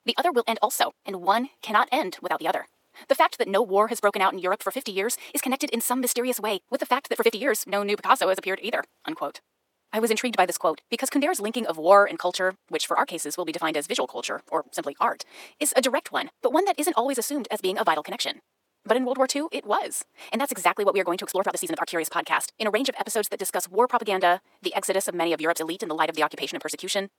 the other will end also, and one cannot end without the other. The fact that no war has broken out in Europe for fifty years is connected in some mysterious way with the fact that for fifty years no new Picasso has appeared either." Unquote. I was intrigued by this quote because Kundera's linking of war and culture, which for our cases will be defined as visual culture or simply art, is a direct one, but one that isn't always assumed as being a vital connection. But in World War II, it was. And that's exactly what we are going to explore throughout this season of the Art Curious podcast in a range of episodes that discuss war propaganda, the exodus of many of Europe's elite in the light of the occupation and persecution,